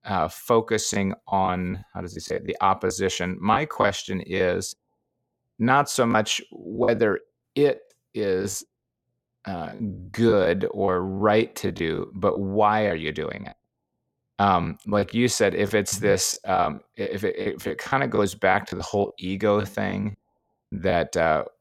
uh, focusing on how does he say the opposition. My question is not so much whether it is. Uh, good or right to do but why are you doing it um, like you said if it's mm-hmm. this um if it, if it kind of goes back to the whole ego thing that